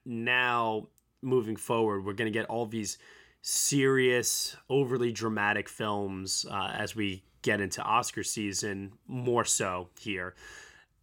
now, moving forward, we're going to get all these serious, overly dramatic films uh, as we get into Oscar season, more so here.